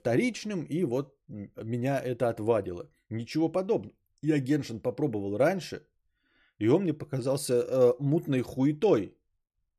и вот меня это отвадило. Ничего подобного. Я Геншин попробовал раньше, и он мне показался э, мутной хуетой.